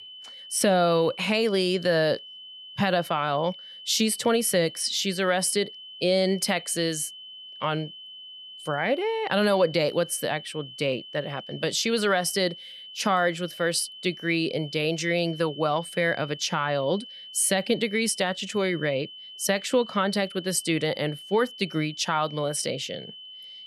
So, Haley, the pedophile, she's 26. She's arrested in Texas on Friday. I don't know what date, what's the actual date that it happened, but she was arrested, charged with first degree endangering the welfare of a child, second degree statutory rape, sexual contact with a student, and fourth degree child molestation